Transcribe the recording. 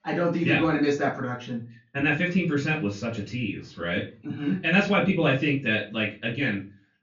I don't think yeah. they're going to miss that production. And that 15% was such a tease, right? Mm-hmm. And that's why people, I think that, like, again,